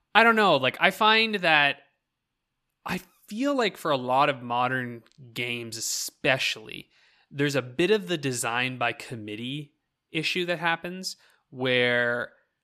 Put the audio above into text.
I don't know. Like, I find that feel like for a lot of modern games especially there's a bit of the design by committee issue that happens where